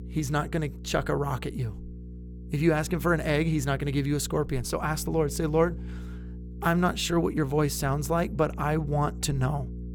he's not going to chuck a rock at you. If you ask him for an egg, he's not going to give you a scorpion. So ask the Lord. Say, "Lord, I'm not sure what your voice sounds like, but I want to know.